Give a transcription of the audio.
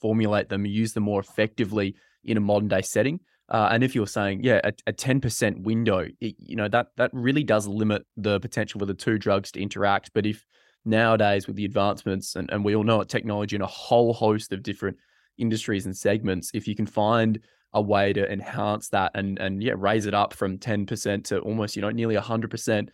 them use them more effectively in a modern day setting uh, and if you're saying, yeah a ten percent window, it, you know that that really does limit the potential for the two drugs to interact. But if nowadays with the advancements and, and we all know it, technology in a whole host of different industries and segments, if you can find a way to enhance that and and yeah, raise it up from ten percent to almost you know nearly hundred percent,